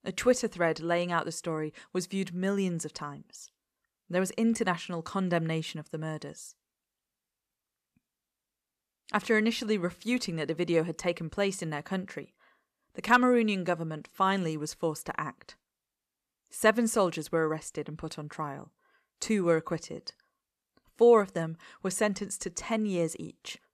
A Twitter thread laying out the story was viewed millions of times. There was international condemnation of the murders. After initially refuting that the video had taken place in their country, the Cameroonian government finally was forced to act. Seven soldiers were arrested and put on trial. Two were acquitted. Four of them were sentenced to 10 years each